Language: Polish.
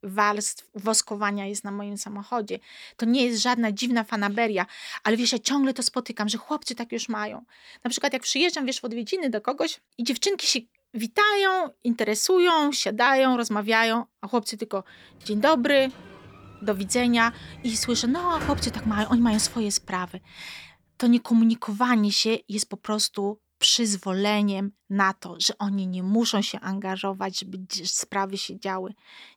warstw woskowania jest na moim samochodzie to nie jest żadna dziwna fanaberia ale wiesz, ja ciągle to spotykam że chłopcy tak już mają na przykład jak przyjeżdżam wiesz w odwiedziny do kogoś i dziewczynki się witają interesują siadają rozmawiają a chłopcy tylko dzień dobry do widzenia i słyszę no chłopcy tak mają oni mają swoje sprawy to nie komunikowanie się jest po prostu przyzwoleniem na to, że oni nie muszą się angażować, żeby sprawy się działy.